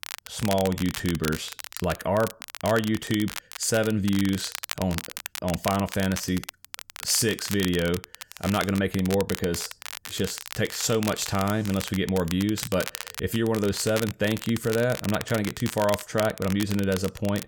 small YouTubers like our our YouTube, seven views on on Final Fantasy 6 VI video. I'm not going to make any more because it just takes so much time unless we get more views, but if you're one of those 7, thank you for that. I'm not trying to get too far off track, but I'm using it as a point